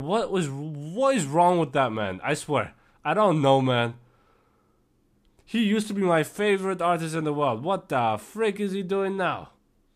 what was, what is wrong with that man, I swear, I don't know, man, he used to be my favorite artist in the world, what the frick is he doing now,